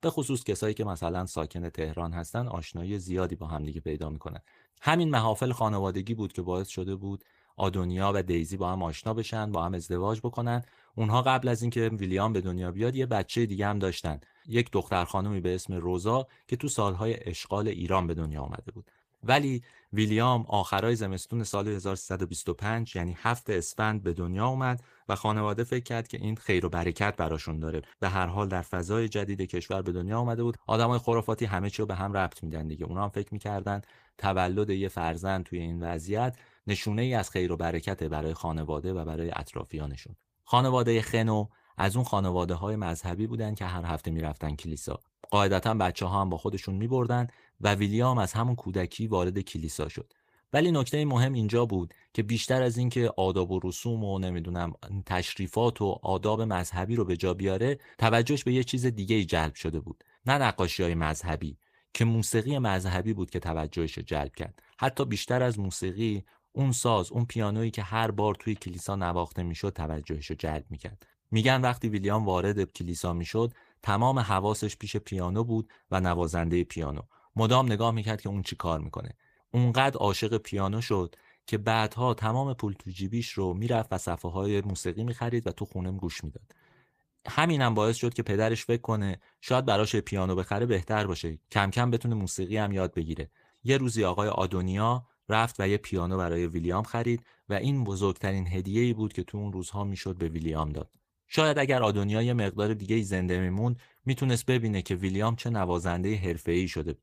به خصوص کسایی که مثلا ساکن تهران هستن آشنایی زیادی با همدیگه پیدا میکنن همین محافل خانوادگی بود که باعث شده بود آدونیا و دیزی با هم آشنا بشن با هم ازدواج بکنن اونها قبل از اینکه ویلیام به دنیا بیاد یه بچه دیگه هم داشتند یک دختر خانمی به اسم روزا که تو سالهای اشغال ایران به دنیا آمده بود. ولی ویلیام آخرای زمستون سال 1325 یعنی هفت اسفند به دنیا اومد و خانواده فکر کرد که این خیر و برکت براشون داره به هر حال در فضای جدید کشور به دنیا آمده بود آدمای خرافاتی همه چی رو به هم ربط میدن دیگه اونا هم فکر میکردن تولد یه فرزند توی این وضعیت نشونه ای از خیر و برکته برای خانواده و برای اطرافیانشون خانواده خنو از اون خانواده های مذهبی بودن که هر هفته میرفتن کلیسا قاعدتا بچه ها هم با خودشون می بردن و ویلیام از همون کودکی وارد کلیسا شد ولی نکته مهم اینجا بود که بیشتر از اینکه آداب و رسوم و نمیدونم تشریفات و آداب مذهبی رو به جا بیاره توجهش به یه چیز دیگه جلب شده بود نه نقاشی های مذهبی که موسیقی مذهبی بود که توجهش رو جلب کرد حتی بیشتر از موسیقی اون ساز اون پیانویی که هر بار توی کلیسا نواخته میشد توجهش رو جلب میکرد میگن وقتی ویلیام وارد کلیسا میشد تمام حواسش پیش پیانو بود و نوازنده پیانو مدام نگاه میکرد که اون چی کار میکنه اونقدر عاشق پیانو شد که بعدها تمام پول تو جیبیش رو میرفت و صفحه های موسیقی میخرید و تو خونه گوش میداد همینم باعث شد که پدرش فکر کنه شاید براش پیانو بخره بهتر باشه کم کم بتونه موسیقی هم یاد بگیره یه روزی آقای آدونیا رفت و یه پیانو برای ویلیام خرید و این بزرگترین هدیه ای بود که تو اون روزها میشد به ویلیام داد شاید اگر آدونیا یه مقدار دیگه زنده میمون میتونست ببینه که ویلیام چه نوازنده حرفه شده